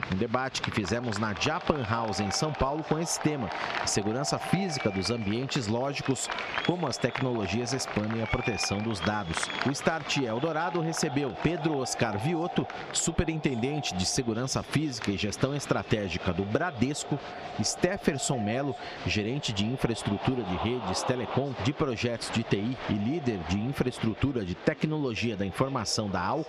um debate que fizemos na Japan House em São Paulo com esse tema: segurança física dos ambientes lógicos como as tecnologias expandem a proteção dos dados. O Start Eldorado recebeu Pedro Oscar Viotto, superintendente de Segurança Física e Gestão Estratégica do Bradesco, Stefferson Melo, gerente de Infraestrutura de Redes Telecom de Projetos de TI e líder de Infraestrutura de Tecnologia da Informação da